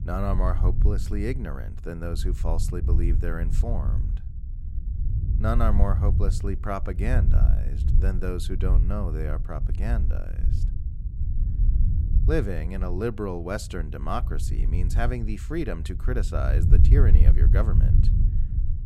None are more hopelessly ignorant than those who falsely believe they're informed. None are more hopelessly propagandized than those who don't know they are propagandized. Living in a liberal Western democracy means having the freedom to criticize the tyranny of your government,